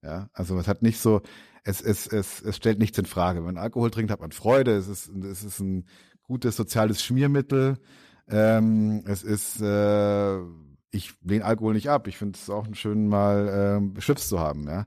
ja. Also es hat nicht so, es, es, es, es, stellt nichts in Frage. Wenn man Alkohol trinkt, hat man Freude. Es ist, es ist ein gutes soziales Schmiermittel. Ähm, es ist, äh, ich lehne Alkohol nicht ab. Ich finde es auch ein schönen Mal, ähm, beschützt zu haben, ja.